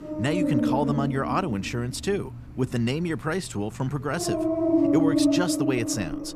now, you can call them on your auto insurance too with the Name Your Price tool from Progressive. It works just the way it sounds.